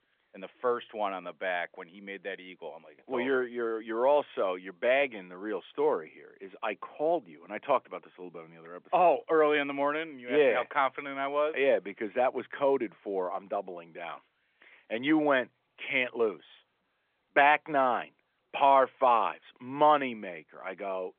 and the first one on the back when he made that eagle i'm like well over. you're you're you're also you're bagging the real story here is i called you and i talked about this a little bit on the other episode oh early in the morning you asked yeah. me how confident i was yeah because that was coded for i'm doubling down and you went can't lose back nine Par fives, moneymaker. I go,